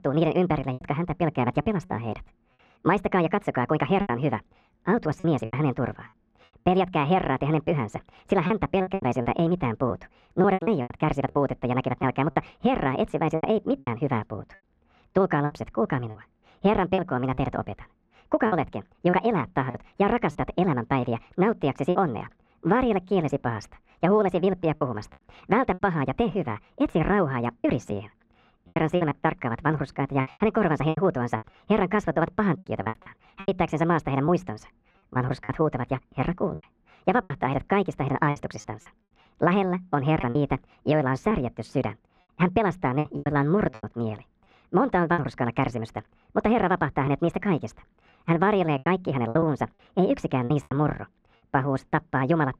niiden ympärille, jotka häntä pelkäävät ja pelastaa heidät. Maistakaa ja katsokaa, kuinka Herra on hyvä. Autua se mies, joka hänen turvaa. Peljätkää Herraa ja hänen pyhänsä, sillä häntä pelkkääväisiltä ei mitään puutu. Nuoret leijonat kärsivät puutetta ja näkevät nälkää, mutta Herraa etsiväisiltä ei mitään hyvää puutu. Tulkaa lapset, kuulkaa minua. Herran pelkoa minä teidät opetan. Kuka oletkin, joka elää tahdot ja rakastat elämän päiviä nauttiaksesi onnea? Varjelle kielesi pahasta ja huulesi vilppiä puhumasta. Vältä pahaa ja tee hyvää, etsi rauhaa ja pyri siihen. Herran silmät tarkkaavat vanhurskaat ja hänen korvansa heidän huutuansa. Herran kasvot ovat pahantekijöitä vastaan, hävittääksensä maasta heidän muistonsa. Vanhurskaat huutavat ja Herra kuulee ja vapahtaa heidät kaikista heidän ahdistuksistansa. Lähellä on Herra niitä, joilla on särjetty sydän. Hän pelastaa ne, joilla on murtunut mieli. Monta on vanhurskailla kärsimystä, mutta Herra vapahtaa hänet niistä kaikista. Hän varjelee kaikki hänen luunsa, ei yksikään niistä murro. Pahuus tappaa